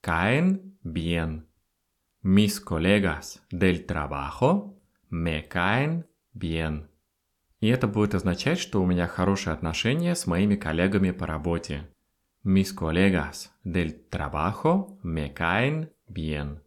caen bien». Mis и это будет означать, что у меня хорошие отношения с моими коллегами по работе. Mis colegas del trabajo me caen bien.